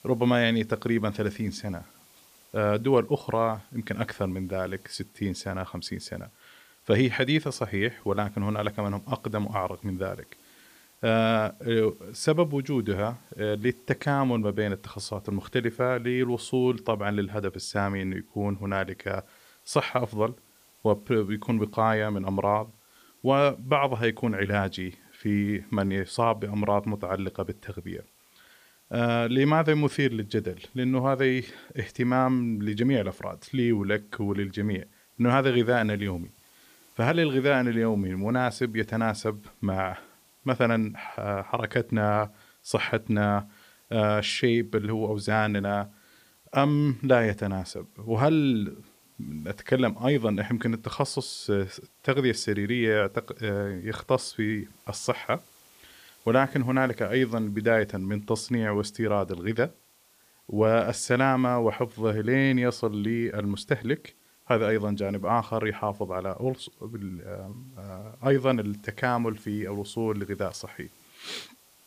ربما يعني تقريبا ثلاثين سنة. دول أخرى يمكن أكثر من ذلك ستين سنة خمسين سنة. فهي حديثه صحيح ولكن هنالك منهم اقدم واعرق من ذلك سبب وجودها للتكامل ما بين التخصصات المختلفه للوصول طبعا للهدف السامي أن يكون هنالك صحه افضل ويكون بقايه من امراض وبعضها يكون علاجي في من يصاب بامراض متعلقه بالتغذيه لماذا مثير للجدل لانه هذا اهتمام لجميع الافراد لي ولك وللجميع انه هذا غذائنا اليومي فهل الغذاء اليومي مناسب يتناسب مع مثلا حركتنا صحتنا الشيب اللي هو اوزاننا أم لا يتناسب وهل نتكلم ايضا يمكن التخصص التغذية السريرية يختص في الصحة ولكن هنالك ايضا بداية من تصنيع واستيراد الغذاء والسلامة وحفظه لين يصل للمستهلك لي هذا ايضا جانب اخر يحافظ على ايضا التكامل في الوصول لغذاء صحي